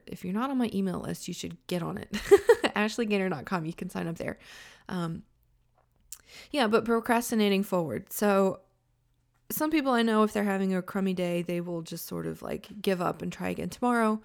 If you're not on my email list, you should get on it. AshleyGainer.com. You can sign up there. Um, yeah, but procrastinating forward. So. Some people, I know if they're having a crummy day, they will just sort of like give up and try again tomorrow.